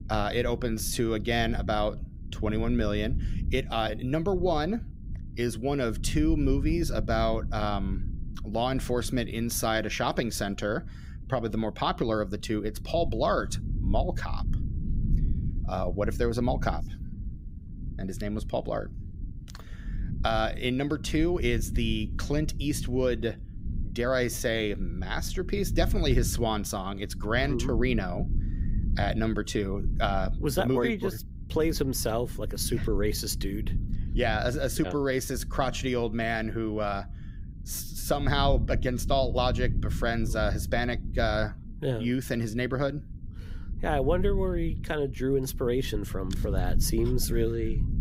uh, it opens to again about 21 million. It uh number one is one of two movies about um law enforcement inside a shopping center. Probably the more popular of the two. It's Paul Blart mall cop. Uh, what if there was a mall cop and his name was Paul Blart? Uh, in number two is the Clint Eastwood. Dare I say masterpiece? Definitely his swan song. It's grand mm-hmm. Torino at number two. Uh, was that where he br- just plays himself like a super racist dude? Yeah. A, a super yeah. racist crotchety old man who, uh, somehow against all logic befriends uh hispanic uh yeah. youth in his neighborhood yeah i wonder where he kind of drew inspiration from for that seems really